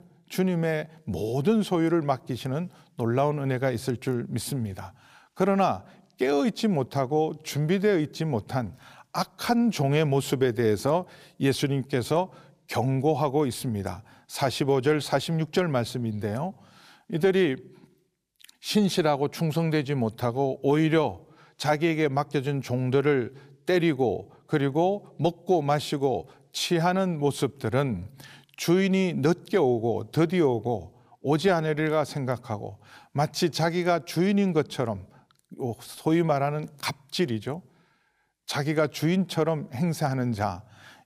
주님의 모든 소유를 맡기시는 놀라운 은혜가 있을 줄 믿습니다. 그러나 깨어있지 못하고 준비되어 있지 못한 악한 종의 모습에 대해서 예수님께서 경고하고 있습니다. 45절, 46절 말씀인데요. 이들이 신실하고 충성되지 못하고 오히려 자기에게 맡겨준 종들을 때리고 그리고 먹고 마시고 취하는 모습들은 주인이 늦게 오고 드디어 오고 오지 않을까 생각하고 마치 자기가 주인인 것처럼 소위 말하는 갑질이죠. 자기가 주인처럼 행사하는 자